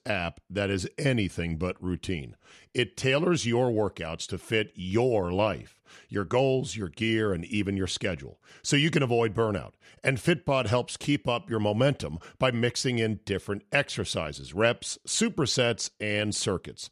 app that is anything but routine, it tailors your workouts to fit your life. Your goals, your gear, and even your schedule, so you can avoid burnout. And Fitpod helps keep up your momentum by mixing in different exercises, reps, supersets, and circuits.